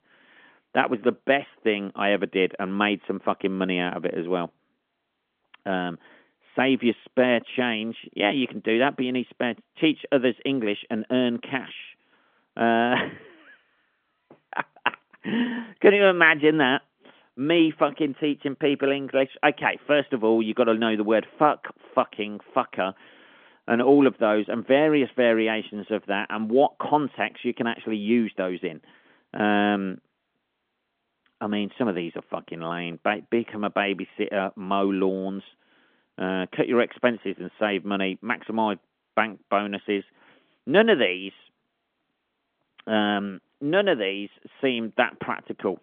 That was the best thing I ever did and made some fucking money out of it as well. Um, save your spare change. Yeah, you can do that. But you need spare. Teach others English and earn cash. Uh, can you imagine that? Me fucking teaching people English. Okay, first of all, you've got to know the word fuck, fucking, fucker, and all of those, and various variations of that, and what context you can actually use those in. Um I mean, some of these are fucking lame. Be- become a babysitter, mow lawns, uh, cut your expenses and save money, maximize bank bonuses. None of these um none of these seemed that practical